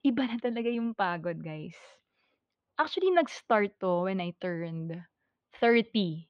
iba na talaga yung pagod, guys. Actually, nag-start to when I turned